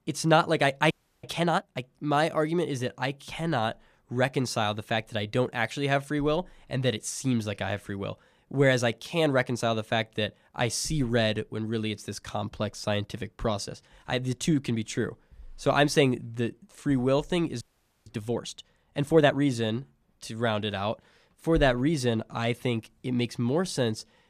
it's not like I, I cannot, I, my argument is that I cannot reconcile the fact that I don't actually have free will and that it seems like I have free will, whereas I can reconcile the fact that I see red when really it's this complex scientific process. I, the two can be true. So, I'm saying the free will thing is divorced and for that reason to round it out for that reason i think it makes more sense